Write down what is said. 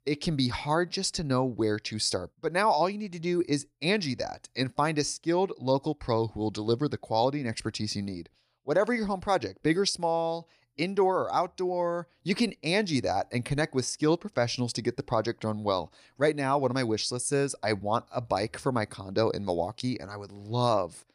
it can be hard just to know where to start. But now all you need to do is Angie that and find a skilled local pro who will deliver the quality and expertise you need. Whatever your home project, big or small, indoor or outdoor, you can Angie that and connect with skilled professionals to get the project done well. Right now, one of my wish lists is I want a bike for my condo in Milwaukee and I would love